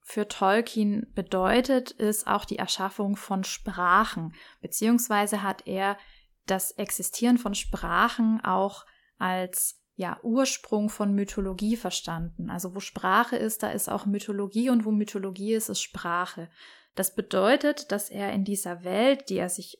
für Tolkien bedeutet, ist auch die Erschaffung von Sprachen, beziehungsweise hat er das Existieren von Sprachen auch als ja, Ursprung von Mythologie verstanden. Also wo Sprache ist, da ist auch Mythologie und wo Mythologie ist, ist Sprache. Das bedeutet, dass er in dieser Welt, die er sich